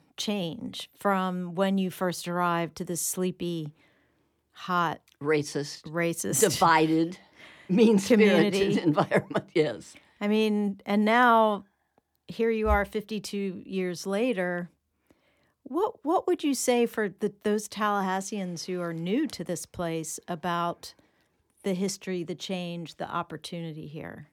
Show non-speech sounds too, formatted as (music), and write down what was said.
change from when you first arrived to this sleepy, hot, racist, racist, divided, (laughs) mean community environment. Yes, I mean, and now here you are, fifty two years later. What what would you say for the, those Tallahasseans who are new to this place about the history the change the opportunity here